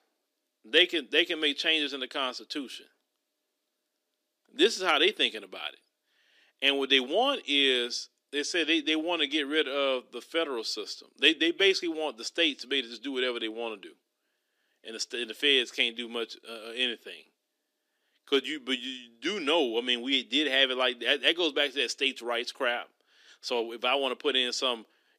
they can, they can make changes in the Constitution. This is how they thinking about it. And what they want is, they say they they want to get rid of the federal system. They they basically want the states to be able to just do whatever they want to do, and the, st- and the feds can't do much uh, anything. Cause you, but you do know, I mean, we did have it like that. That goes back to that states' rights crap. So if I want to put in some,